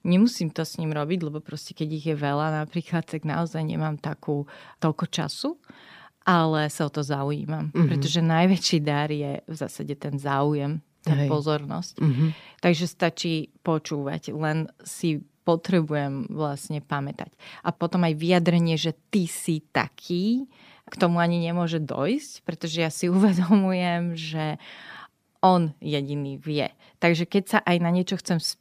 nemusím to s ním robiť, lebo proste keď ich je veľa, napríklad, tak naozaj nemám takú toľko času, ale sa o to zaujímam, mm-hmm. pretože najväčší dar je v zásade ten záujem, tá pozornosť. Mm-hmm. Takže stačí počúvať, len si Potrebujem vlastne pamätať. A potom aj vyjadrenie, že ty si taký, k tomu ani nemôže dojsť, pretože ja si uvedomujem, že on jediný vie. Takže keď sa aj na niečo chcem